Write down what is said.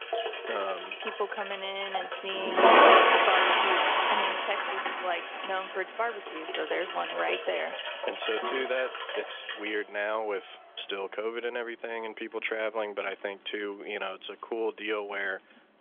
people coming in and seeing barbecue i mean texas is like known for its barbecue so there's one right there and so to that it's weird now with still covid and everything and people traveling but i think too you know it's a cool deal where